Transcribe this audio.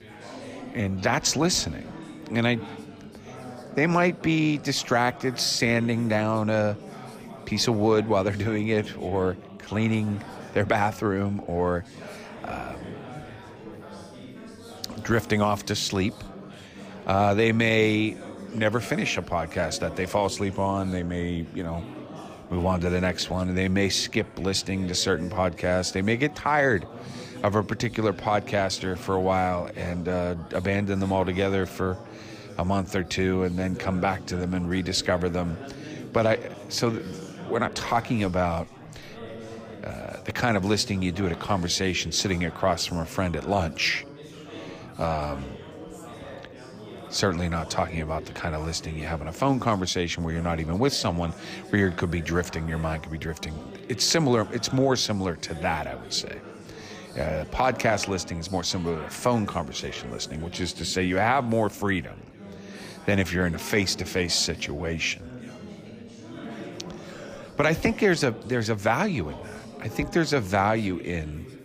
and that's listening and i they might be distracted sanding down a piece of wood while they're doing it or cleaning their bathroom or um, drifting off to sleep. Uh, they may never finish a podcast that they fall asleep on. They may, you know, move on to the next one. They may skip listening to certain podcasts. They may get tired of a particular podcaster for a while and uh, abandon them altogether for a month or two and then come back to them and rediscover them. But I, so th- th- we're not talking about. Uh, the kind of listening you do at a conversation, sitting across from a friend at lunch, um, certainly not talking about the kind of listening you have in a phone conversation where you're not even with someone, where you could be drifting, your mind could be drifting. It's similar. It's more similar to that, I would say. Uh, podcast listening is more similar to a phone conversation listening, which is to say, you have more freedom than if you're in a face-to-face situation. But I think there's a there's a value in that. I think there's a value in